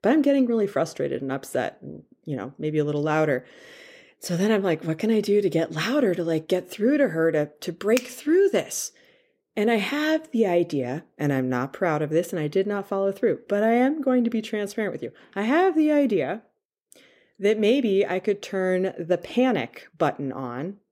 but i'm getting really frustrated and upset and you know maybe a little louder so then I'm like, what can I do to get louder, to like get through to her, to to break through this? And I have the idea, and I'm not proud of this, and I did not follow through, but I am going to be transparent with you. I have the idea that maybe I could turn the panic button on